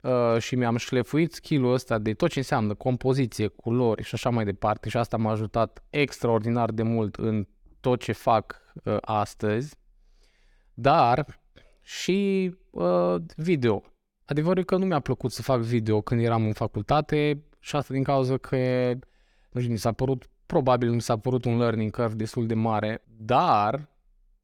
și mi-am șlefuit skill-ul ăsta de tot ce înseamnă compoziție, culori și așa mai departe și asta m-a ajutat extraordinar de mult în tot ce fac uh, astăzi. Dar și uh, video. Adevărul că nu mi-a plăcut să fac video când eram în facultate și asta din cauza că nu știu, mi s-a părut, probabil mi s-a părut un learning curve destul de mare, dar